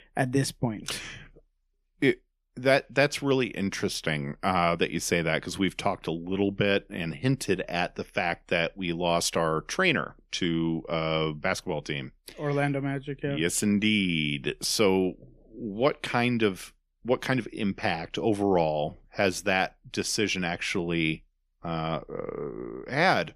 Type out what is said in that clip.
at this point that, that's really interesting uh, that you say that because we've talked a little bit and hinted at the fact that we lost our trainer to a basketball team orlando magic yeah. yes indeed so what kind of what kind of impact overall has that decision actually uh had